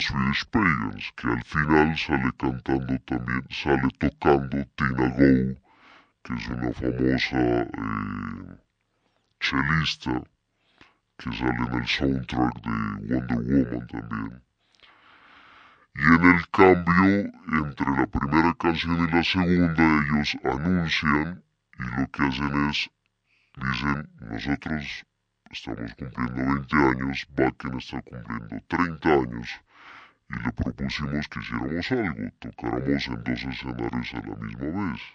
Swedish Pagans, que al final sale cantando también, sale tocando Tina go que es una famosa eh, chelista que sale en el soundtrack de Wonder Woman también. Y en el cambio entre la primera canción y la segunda, ellos anuncian y lo que hacen es, dicen, nosotros estamos cumpliendo 20 años, Bakken está cumpliendo 30 años, y le propusimos que hiciéramos algo, tocáramos en dos escenarios a la misma vez.